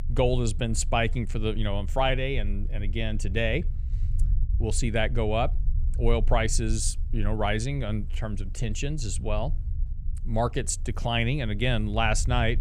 Gold has been spiking for the, you know, on Friday and, and again today. We'll see that go up. Oil prices, you know, rising in terms of tensions as well. Markets declining. And again, last night,